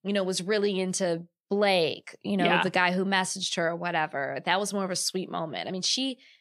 you know, was really into Blake, you know, yeah. the guy who messaged her or whatever. That was more of a sweet moment. I mean, she